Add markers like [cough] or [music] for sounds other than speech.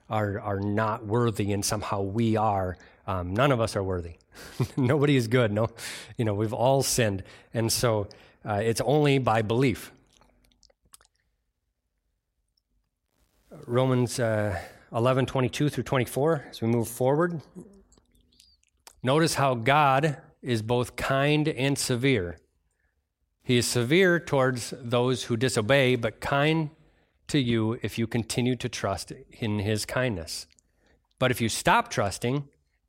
Are are not worthy, and somehow we are. Um, none of us are worthy. [laughs] Nobody is good. No, you know we've all sinned, and so uh, it's only by belief. Romans uh, eleven twenty two through twenty four. As we move forward, notice how God is both kind and severe. He is severe towards those who disobey, but kind to you if you continue to trust in his kindness but if you stop trusting